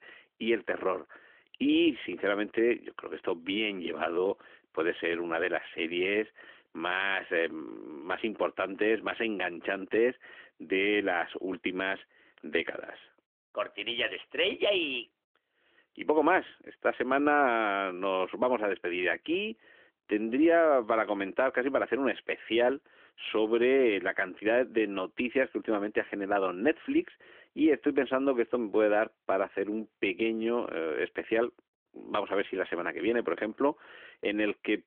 y el terror. Y sinceramente, yo creo que esto bien llevado. Puede ser una de las series más, eh, más importantes, más enganchantes de las últimas décadas. Cortinilla de estrella y... Y poco más. Esta semana nos vamos a despedir aquí. Tendría para comentar, casi para hacer un especial sobre la cantidad de noticias que últimamente ha generado Netflix. Y estoy pensando que esto me puede dar para hacer un pequeño eh, especial. Vamos a ver si la semana que viene, por ejemplo, en el que